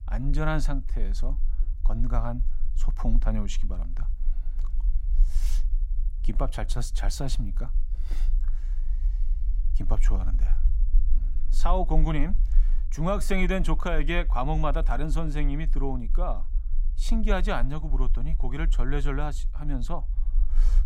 안전한 상태에서 건강한 소풍 다녀오시기 바랍니다 김밥 잘 싸십니까? 김밥 좋아하는데 사오 음, 0 9님 중학생이 된 조카에게 과목마다 다른 선생님이 들어오니까 신기하지 않냐고 물었더니 고개를 절레절레 하시, 하면서